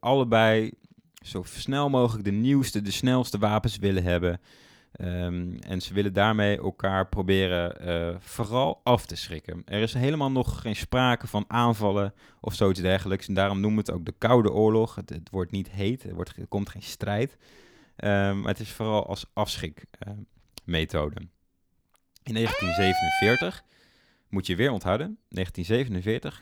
allebei zo snel mogelijk de nieuwste, de snelste wapens willen hebben. Um, en ze willen daarmee elkaar proberen uh, vooral af te schrikken. Er is helemaal nog geen sprake van aanvallen of zoiets dergelijks. En daarom noemen we het ook de Koude Oorlog. Het, het wordt niet heet, er, wordt, er komt geen strijd. Maar uh, het is vooral als afschrikmethode. Uh, in 1947 moet je weer onthouden. 1947